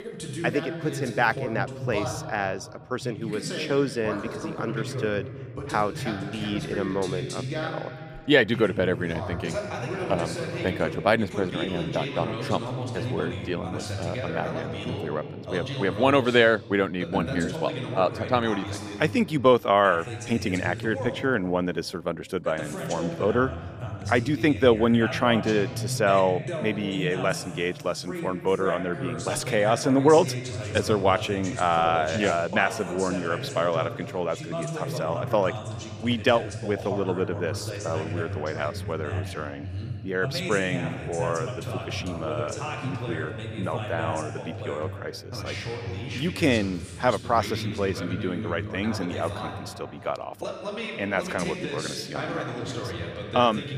I think it puts him back in that place as a person who was chosen because he understood how to lead in a moment of peril. Yeah, I do go to bed every night thinking, um, "Thank God Joe Biden is president right now, and not Donald Trump, as we're dealing with uh, a madman with nuclear weapons." We have we have one over there. We don't need one mm-hmm. here as well. Uh, t- Tommy, what do you think? I think you both are painting an accurate picture and one that is sort of understood by an informed voter i do think though when you're trying to to sell maybe a less engaged less informed voter on there being less chaos in the world as they're watching uh yeah. a massive war in europe spiral out of control that's gonna be a tough sell i felt like we dealt with a little bit of this uh, when we were at the white house whether it was during the arab spring or the fukushima nuclear meltdown or the bp oil crisis like you can have a process in place and be doing the right things, and the outcome can still be god awful. And that's kind of what people are going to see on the nightly news. Um,